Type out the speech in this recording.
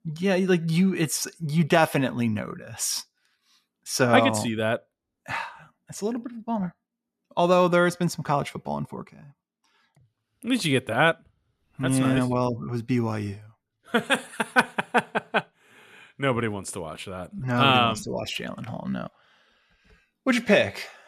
yeah like you it's you definitely notice so i could see that it's a little bit of a bummer. Although there has been some college football in 4K. At least you get that. That's yeah, nice. Well, it was BYU. Nobody wants to watch that. Nobody um, wants to watch Jalen Hall. No. What'd you pick?